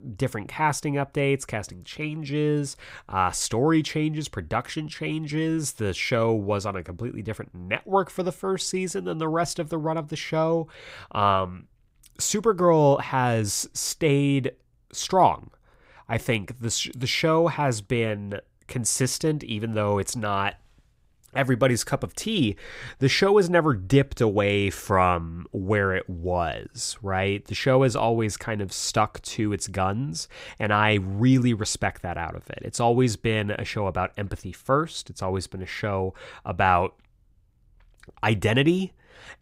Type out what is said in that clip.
different casting updates casting changes uh, story changes production changes the show was on a completely different network for the first season than the rest of the run of the show um supergirl has stayed strong i think the sh- the show has been consistent even though it's not Everybody's cup of tea, the show has never dipped away from where it was, right? The show has always kind of stuck to its guns, and I really respect that out of it. It's always been a show about empathy first, it's always been a show about identity.